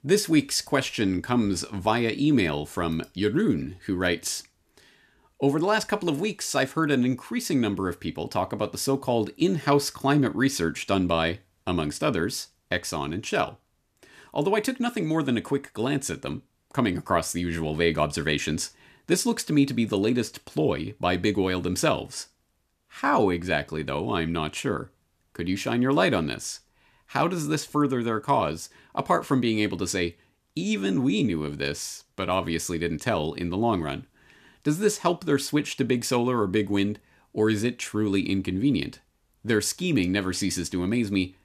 this week's question comes via email from yaroon, who writes, over the last couple of weeks, i've heard an increasing number of people talk about the so-called in-house climate research done by, amongst others, exxon and shell. although i took nothing more than a quick glance at them, coming across the usual vague observations, this looks to me to be the latest ploy by big oil themselves. How exactly, though, I'm not sure. Could you shine your light on this? How does this further their cause, apart from being able to say, even we knew of this, but obviously didn't tell in the long run? Does this help their switch to big solar or big wind, or is it truly inconvenient? Their scheming never ceases to amaze me,